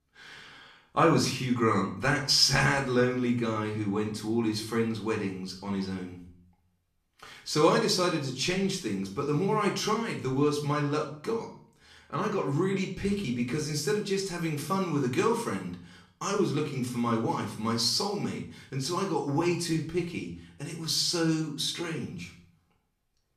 I was Hugh Grant, that sad, lonely guy who went to all his friends' weddings on his own. So I decided to change things, but the more I tried, the worse my luck got. And I got really picky because instead of just having fun with a girlfriend, I was looking for my wife, my soulmate, and so I got way too picky, and it was so strange.